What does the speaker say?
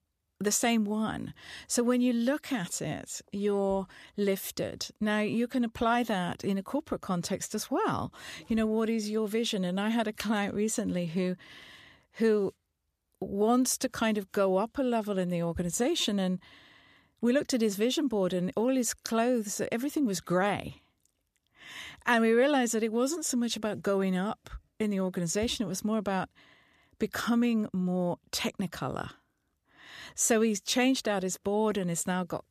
the same one so when you look at it you're lifted now you can apply that in a corporate context as well you know what is your vision and i had a client recently who who wants to kind of go up a level in the organization and we looked at his vision board and all his clothes everything was gray and we realized that it wasn't so much about going up in the organization it was more about becoming more technicolor, so he's changed out his board and it's now got